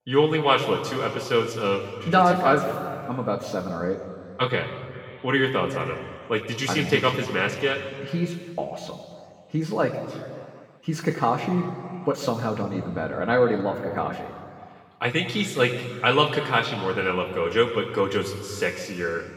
you only watched what two episodes of Jujutsu no, I've, I've, i'm about seven or eight okay what are your thoughts on him like did you see I mean, him take off his mask yet he's awesome he's like he's kakashi but somehow done even better and i already love kakashi I think he's like, I love Kakashi more than I love Gojo, but Gojo's sexier.